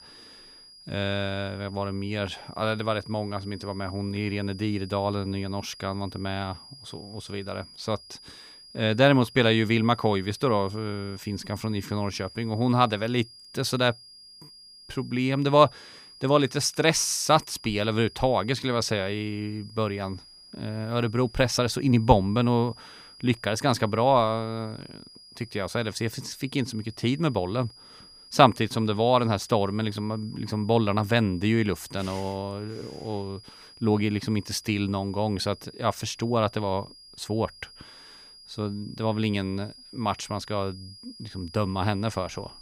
Uh, var det, mer? Ja, det var rätt många som inte var med. Hon, Irene Dirdalen, nya norskan var inte med och så, och så vidare. Så att, uh, däremot spelar ju Vilma Koivisto då, uh, finskan från IFK Norrköping. Och hon hade väl lite sådär problem. Det var, det var lite stressat spel överhuvudtaget skulle jag vilja säga i början. Uh, Örebro pressades så in i bomben och lyckades ganska bra uh, tyckte jag. Så LFC fick inte så mycket tid med bollen. Samtidigt som det var den här stormen, liksom, liksom bollarna vände ju i luften och, och, och låg liksom inte still någon gång. Så att jag förstår att det var svårt. Så det var väl ingen match man ska liksom, döma henne för så.